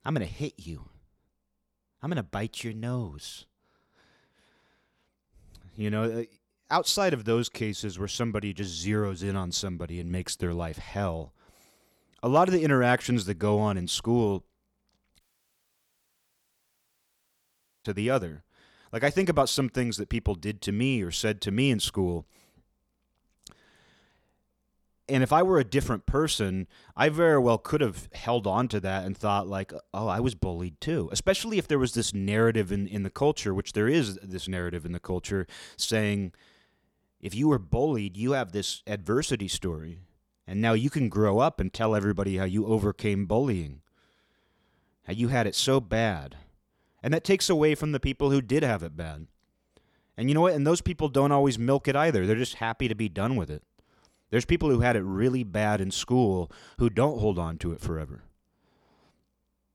I'm going to hit you, I'm going to bite your nose. You know, outside of those cases where somebody just zeroes in on somebody and makes their life hell. A lot of the interactions that go on in school to the other. Like, I think about some things that people did to me or said to me in school. And if I were a different person, I very well could have held on to that and thought, like, oh, I was bullied too. Especially if there was this narrative in, in the culture, which there is this narrative in the culture saying, if you were bullied, you have this adversity story and now you can grow up and tell everybody how you overcame bullying how you had it so bad and that takes away from the people who did have it bad and you know what and those people don't always milk it either they're just happy to be done with it there's people who had it really bad in school who don't hold on to it forever